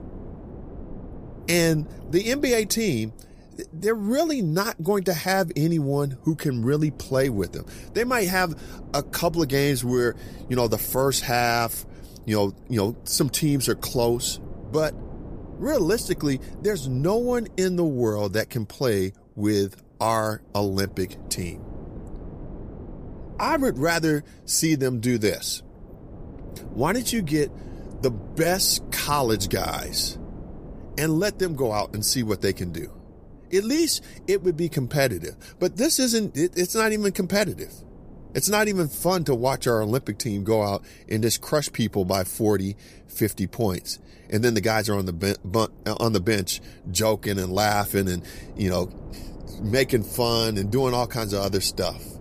and the nba team they're really not going to have anyone who can really play with them they might have a couple of games where you know the first half you know you know some teams are close but realistically there's no one in the world that can play with our olympic team I would rather see them do this. Why don't you get the best college guys and let them go out and see what they can do? At least it would be competitive. But this isn't, it's not even competitive. It's not even fun to watch our Olympic team go out and just crush people by 40, 50 points. And then the guys are on the bench, on the bench, joking and laughing and, you know, making fun and doing all kinds of other stuff.